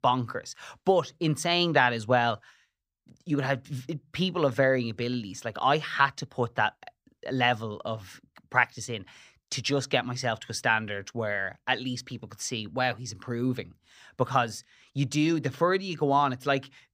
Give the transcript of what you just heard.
bonkers. But in saying that, as well. You would have v- people of varying abilities. Like I had to put that level of practice in to just get myself to a standard where at least people could see, wow, well, he's improving. Because you do the further you go on, it's like